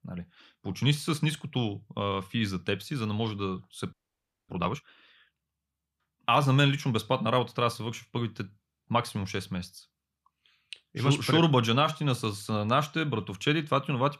Нали? Почини си с ниското а, фи за теб си, за да не може да се продаваш. Аз за мен лично безплатна работа трябва да се върши в първите максимум 6 месеца. Имаш Шу, при... джанащина с нашите братовчеди, това ти нова ти